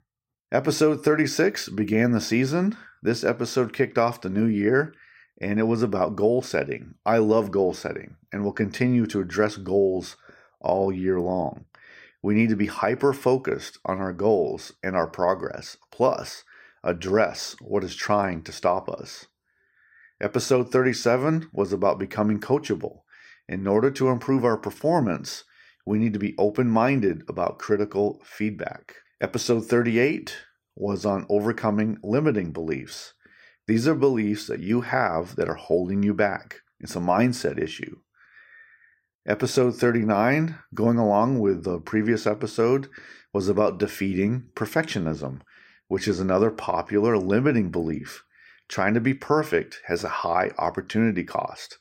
episode 36 began the season this episode kicked off the new year and it was about goal setting i love goal setting and will continue to address goals all year long we need to be hyper focused on our goals and our progress plus address what is trying to stop us Episode 37 was about becoming coachable. In order to improve our performance, we need to be open minded about critical feedback. Episode 38 was on overcoming limiting beliefs. These are beliefs that you have that are holding you back, it's a mindset issue. Episode 39, going along with the previous episode, was about defeating perfectionism, which is another popular limiting belief. Trying to be perfect has a high opportunity cost.